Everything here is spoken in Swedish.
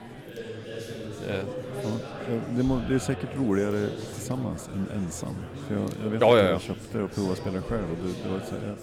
Ja, det, må, det är säkert roligare tillsammans än ensam. För jag, jag vet att ja, ja, jag, ja. jag köpte det och provade att spela själv.